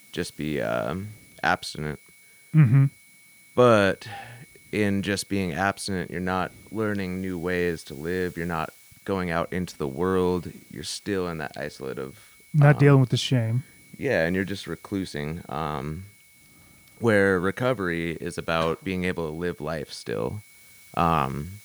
just be, um, uh, abstinent. Mm-hmm. But in just being abstinent, you're not learning new ways to live. You're not Going out into the world, you're still in that isolate of not um, dealing with the shame. Yeah. And you're just reclusing. Um, where recovery is about being able to live life still. Um,